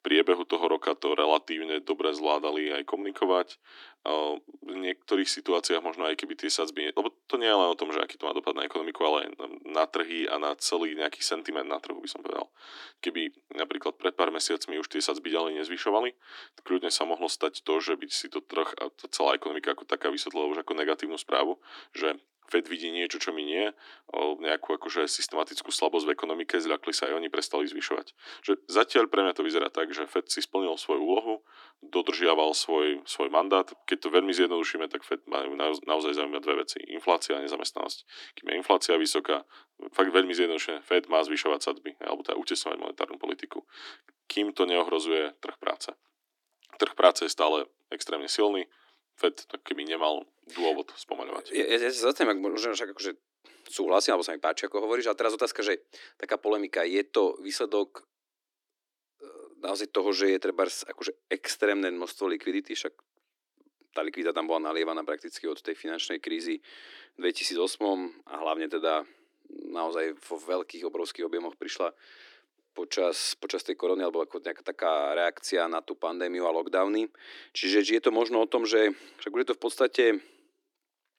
priebehu toho roka to relatívne dobre zvládali aj komunikovať. V niektorých situáciách možno aj keby tie sadzby... Lebo to nie je len o tom, že aký to má dopad na ekonomiku, ale aj na trhy a na celý nejaký sentiment na trhu by som povedal. Keby napríklad pred pár mesiacmi už tie sadzby ďalej nezvyšovali, tak ľudne sa mohlo stať to, že by si to trh a tá celá ekonomika ako taká vysvetlila už ako negatívnu správu, že... Fed vidí niečo, čo mi nie, o nejakú akože systematickú slabosť v ekonomike, zľakli sa aj oni, prestali zvyšovať. Že zatiaľ pre mňa to vyzerá tak, že Fed si splnil svoju úlohu, dodržiaval svoj, svoj mandát. Keď to veľmi zjednodušíme, tak Fed má naozaj zaujímavé dve veci. Inflácia a nezamestnanosť. Kým je inflácia vysoká, fakt veľmi zjednodušene, Fed má zvyšovať sadby, alebo aj teda útesovať monetárnu politiku, kým to neohrozuje trh práce. Trh práce je stále extrémne silný, Fed tak keby nemal dôvod spomenovať. Ja, ja, sa zase ak možno však akože súhlasím, alebo sa mi páči, ako hovoríš, ale teraz otázka, že taká polemika, je to výsledok naozaj toho, že je treba akože extrémne množstvo likvidity, však tá likvida tam bola nalievaná prakticky od tej finančnej krízy 2008 a hlavne teda naozaj vo veľkých obrovských objemoch prišla Počas, počas tej korony, alebo ako nejaká taká reakcia na tú pandémiu a lockdowny. Čiže či je to možno o tom, že... však už je to v podstate...